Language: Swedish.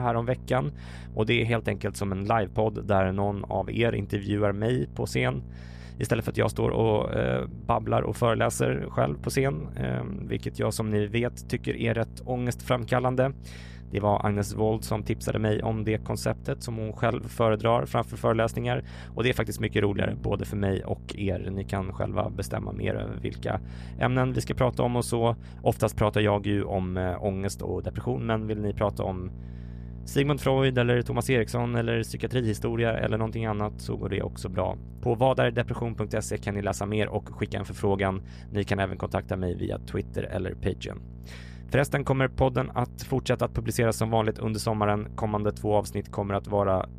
veckan, Och det är helt enkelt som en livepodd där någon av er intervjuar mig på scen istället för att jag står och eh, babblar och föreläser själv på scen, eh, vilket jag som ni vet tycker är rätt ångestframkallande. Det var Agnes Wald som tipsade mig om det konceptet som hon själv föredrar framför föreläsningar och det är faktiskt mycket roligare både för mig och er. Ni kan själva bestämma mer över vilka ämnen vi ska prata om och så. Oftast pratar jag ju om eh, ångest och depression, men vill ni prata om Sigmund Freud eller Thomas Eriksson eller psykiatrihistoria eller någonting annat så går det också bra. På vadaredepression.se kan ni läsa mer och skicka en förfrågan. Ni kan även kontakta mig via Twitter eller Patreon. Förresten kommer podden att fortsätta att publiceras som vanligt under sommaren. Kommande två avsnitt kommer att vara